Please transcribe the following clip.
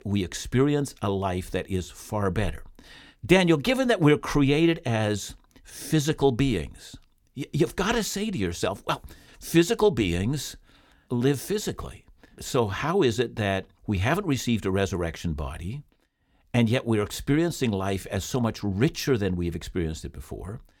we experience a life that is far better. Daniel, given that we're created as physical beings, you've got to say to yourself, well, physical beings live physically. So how is it that we haven't received a resurrection body and yet we're experiencing life as so much richer than we've experienced it before?